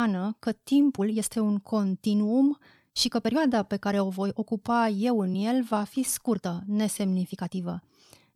că timpul este un continuum și că perioada pe care o voi ocupa eu în el va fi scurtă, nesemnificativă.